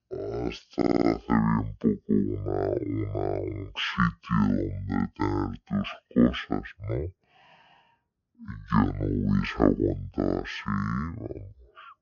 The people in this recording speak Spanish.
hasta hace bien poco una, una, un sitio donde tener tus cosas, ¿no? Yo no hubiese aguantado así, vamos,